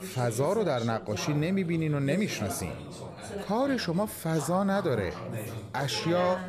فضا رو در نقاشی نمی بینین و نمی شناسین کار شما فضا نداره اشیا